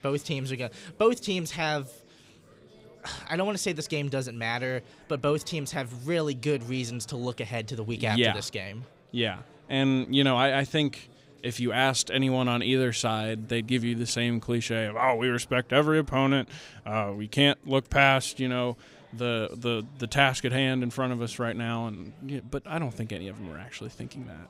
Both teams are good. Both teams have. I don't want to say this game doesn't matter, but both teams have really good reasons to look ahead to the week after yeah. this game. Yeah, and you know, I, I think if you asked anyone on either side, they'd give you the same cliche of, "Oh, we respect every opponent. Uh, we can't look past, you know." The the the task at hand in front of us right now, and you know, but I don't think any of them are actually thinking that.